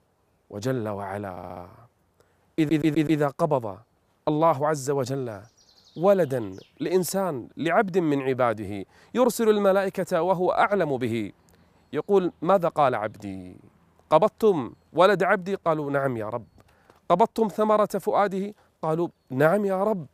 وجل وعلا اذا قبض الله عز وجل ولدا لانسان لعبد من عباده يرسل الملائكه وهو اعلم به يقول ماذا قال عبدي قبضتم ولد عبدي قالوا نعم يا رب قبضتم ثمره فؤاده قالوا نعم يا رب